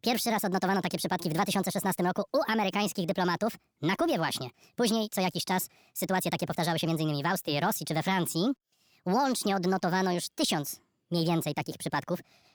Pierwszy raz odnotowano takie przypadki w 2016 roku u amerykańskich dyplomatów na Kubie właśnie. Później co jakiś czas. Sytuacje takie powtarzały się m.in. w Austrii, Rosji czy we Francji. Łącznie odnotowano już tysiąc mniej więcej takich przypadków,